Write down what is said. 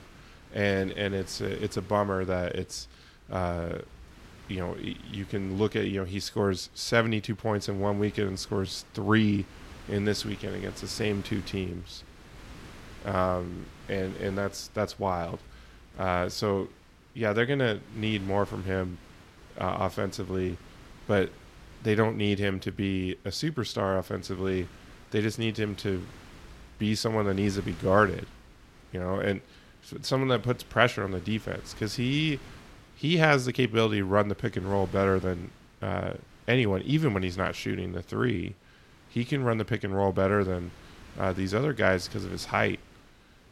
And, and it's, a, it's a bummer that it's, uh, you know you can look at you know he scores 72 points in one weekend and scores 3 in this weekend against the same two teams um and, and that's that's wild uh, so yeah they're going to need more from him uh, offensively but they don't need him to be a superstar offensively they just need him to be someone that needs to be guarded you know and so someone that puts pressure on the defense cuz he he has the capability to run the pick and roll better than uh, anyone. Even when he's not shooting the three, he can run the pick and roll better than uh, these other guys because of his height.